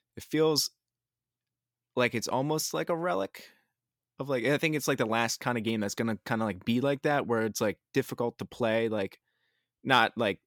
it feels like it's almost like a relic of like I think it's like the last kind of game that's gonna kind of like be like that where it's like difficult to play, like not like